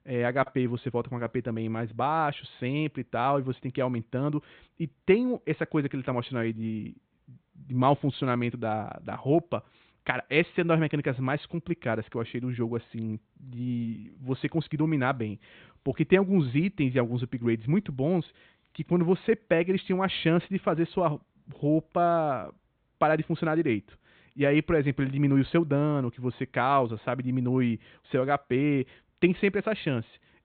É, HP você volta com HP também mais baixo, sempre e tal, e você tem que ir aumentando. E tem essa coisa que ele tá mostrando aí de, de mau funcionamento da, da roupa, cara, essa é uma das mecânicas mais complicadas que eu achei do jogo, assim, de você conseguir dominar bem. Porque tem alguns itens e alguns upgrades muito bons que, quando você pega, eles têm uma chance de fazer sua roupa parar de funcionar direito. E aí, por exemplo, ele diminui o seu dano que você causa, sabe, diminui o seu HP. Tem sempre essa chance.